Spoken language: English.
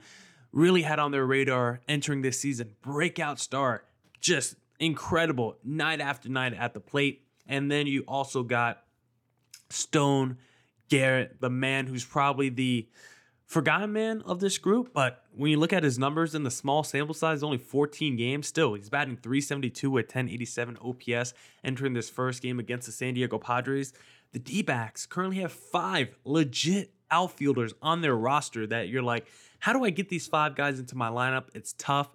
really had on their radar entering this season. Breakout start, just incredible, night after night at the plate. And then you also got Stone. Garrett, the man who's probably the forgotten man of this group, but when you look at his numbers in the small sample size, only 14 games, still, he's batting 372 with 1087 OPS, entering this first game against the San Diego Padres. The D-Backs currently have five legit outfielders on their roster that you're like, how do I get these five guys into my lineup? It's tough,